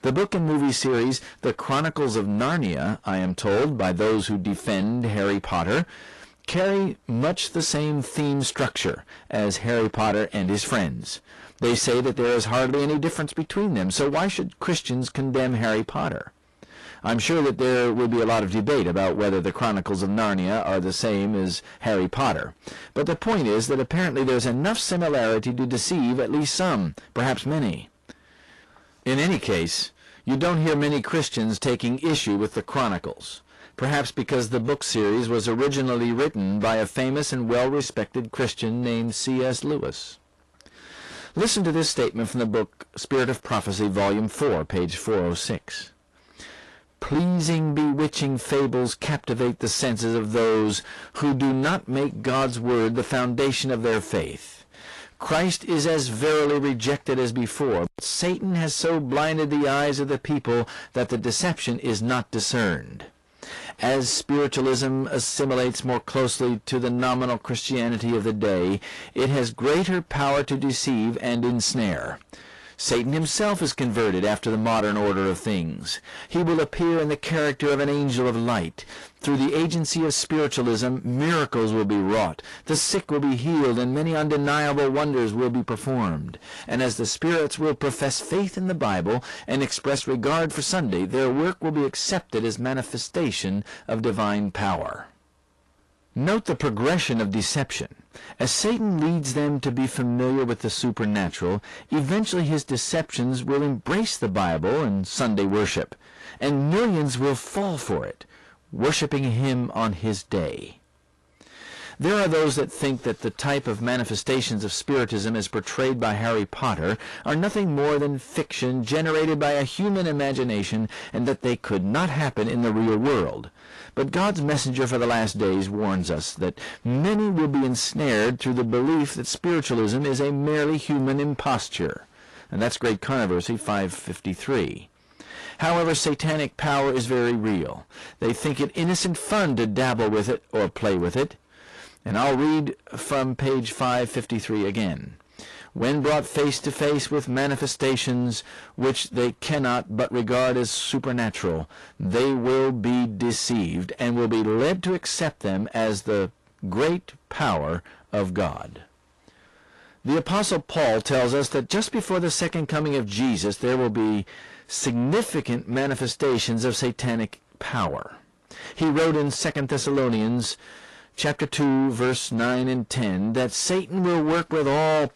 The book and movie series, The Chronicles of Narnia, I am told, by those who defend Harry Potter, carry much the same theme structure as Harry Potter and his friends. They say that there is hardly any difference between them, so why should Christians condemn Harry Potter? I'm sure that there would be a lot of debate about whether the Chronicles of Narnia are the same as Harry Potter, but the point is that apparently there's enough similarity to deceive at least some, perhaps many. In any case, you don't hear many Christians taking issue with the Chronicles, perhaps because the book series was originally written by a famous and well respected Christian named C.S. Lewis. Listen to this statement from the book Spirit of Prophecy, Volume 4, page 406. Pleasing, bewitching fables captivate the senses of those who do not make God's Word the foundation of their faith. Christ is as verily rejected as before, but Satan has so blinded the eyes of the people that the deception is not discerned. As Spiritualism assimilates more closely to the nominal Christianity of the day, it has greater power to deceive and ensnare. Satan himself is converted after the modern order of things. He will appear in the character of an angel of light. Through the agency of spiritualism miracles will be wrought, the sick will be healed, and many undeniable wonders will be performed. And as the spirits will profess faith in the Bible and express regard for Sunday, their work will be accepted as manifestation of divine power. Note the progression of deception. As Satan leads them to be familiar with the supernatural, eventually his deceptions will embrace the Bible and Sunday worship, and millions will fall for it, worshiping him on his day. There are those that think that the type of manifestations of Spiritism as portrayed by Harry Potter are nothing more than fiction generated by a human imagination and that they could not happen in the real world. But God's messenger for the last days warns us that many will be ensnared through the belief that spiritualism is a merely human imposture. And that's Great Controversy, 553. However, satanic power is very real. They think it innocent fun to dabble with it or play with it. And I'll read from page 553 again when brought face to face with manifestations which they cannot but regard as supernatural they will be deceived and will be led to accept them as the great power of god the apostle paul tells us that just before the second coming of jesus there will be significant manifestations of satanic power he wrote in second thessalonians. Chapter 2, verse 9 and 10 That Satan will work with all